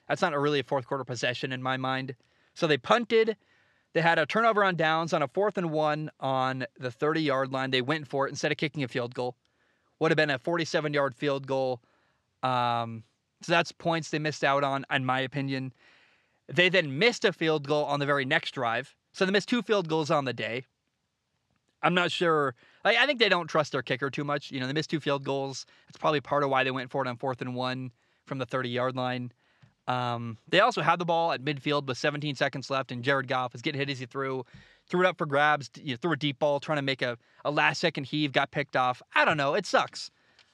that's not a really a fourth quarter possession in my mind. So they punted. They had a turnover on downs on a fourth and one on the 30 yard line. They went for it instead of kicking a field goal. Would have been a 47 yard field goal. Um, so that's points they missed out on, in my opinion. They then missed a field goal on the very next drive. So they missed two field goals on the day. I'm not sure. I, I think they don't trust their kicker too much. You know, they missed two field goals. It's probably part of why they went for it on fourth and one from the 30 yard line. Um, they also had the ball at midfield with 17 seconds left, and Jared Goff is getting hit as he threw. Threw it up for grabs, you know, threw a deep ball, trying to make a, a last second heave, got picked off. I don't know. It sucks.